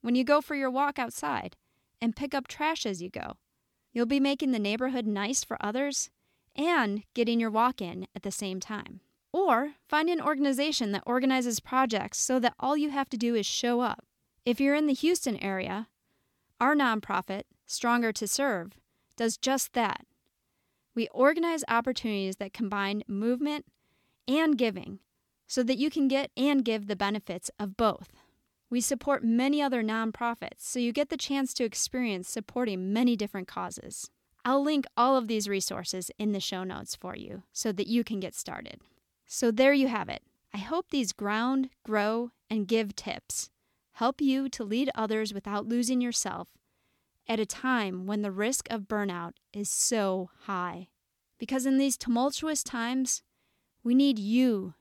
when you go for your walk outside and pick up trash as you go. You'll be making the neighborhood nice for others and getting your walk in at the same time. Or find an organization that organizes projects so that all you have to do is show up. If you're in the Houston area, our nonprofit, Stronger to Serve, does just that. We organize opportunities that combine movement and giving so that you can get and give the benefits of both. We support many other nonprofits so you get the chance to experience supporting many different causes. I'll link all of these resources in the show notes for you so that you can get started. So, there you have it. I hope these ground, grow, and give tips help you to lead others without losing yourself. At a time when the risk of burnout is so high. Because in these tumultuous times, we need you